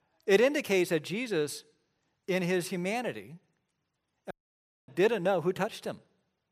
It indicates that Jesus, in his humanity moment, didn't know who touched him.